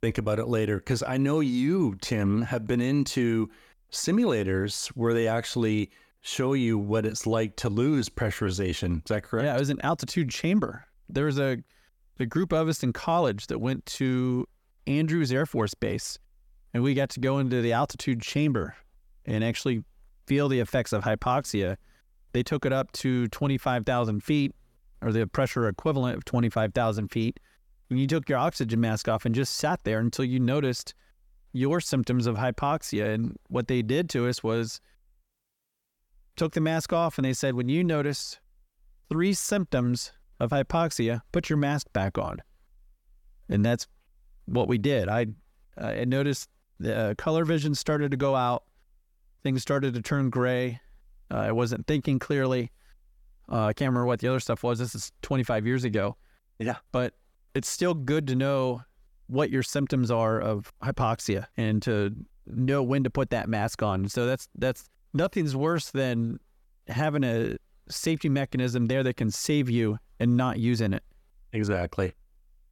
think about it later. Because I know you, Tim, have been into. Simulators where they actually show you what it's like to lose pressurization. Is that correct? Yeah, it was an altitude chamber. There was a the group of us in college that went to Andrews Air Force Base and we got to go into the altitude chamber and actually feel the effects of hypoxia. They took it up to twenty five thousand feet or the pressure equivalent of twenty five thousand feet. And you took your oxygen mask off and just sat there until you noticed your symptoms of hypoxia. And what they did to us was took the mask off and they said, when you notice three symptoms of hypoxia, put your mask back on. And that's what we did. I, uh, I noticed the uh, color vision started to go out, things started to turn gray. Uh, I wasn't thinking clearly. Uh, I can't remember what the other stuff was. This is 25 years ago. Yeah. But it's still good to know. What your symptoms are of hypoxia and to know when to put that mask on, so that's that's nothing's worse than having a safety mechanism there that can save you and not using it exactly